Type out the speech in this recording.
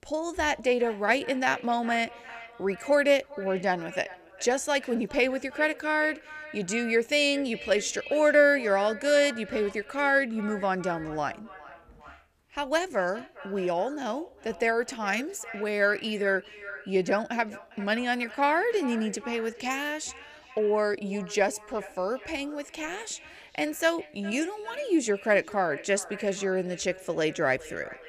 pull that data right in that moment, record it, we're done with it. Just like when you pay with your credit card, you do your thing, you place your order, you're all good, you pay with your card, you move on down the line. However, we all know that there are times where either you don't have money on your card and you need to pay with cash, or you just prefer paying with cash. And so you don't want to use your credit card just because you're in the Chick fil A drive through.